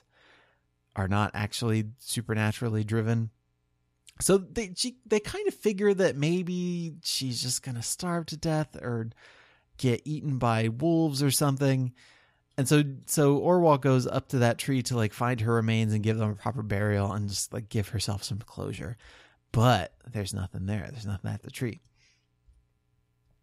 are not actually supernaturally driven. So they she they kind of figure that maybe she's just gonna starve to death or get eaten by wolves or something. And so so Orwell goes up to that tree to like find her remains and give them a proper burial and just like give herself some closure. But there's nothing there. There's nothing at the tree.